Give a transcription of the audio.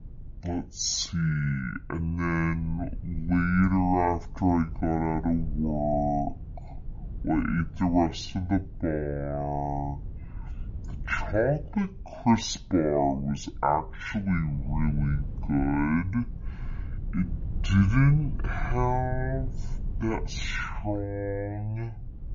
let's see, and then later after I got out of work, I ate the rest of the bar. The chocolate crisp bar was actually really good. It didn't have that strong